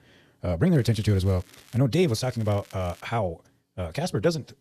uh, bring their attention to it as well. I know Dave was talking about uh, how uh, Casper doesn't